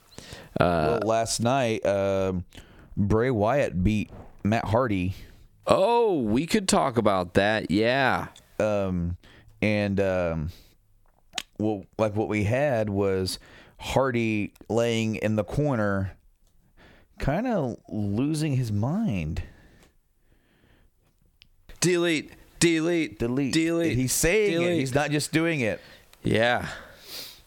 Uh, well, last night, uh, Bray Wyatt beat Matt Hardy. Oh, we could talk about that. Yeah, um, and um, well, like what we had was Hardy laying in the corner. Kind of losing his mind. Delete, delete, delete, delete. He's saying delete. it. He's not just doing it. Yeah,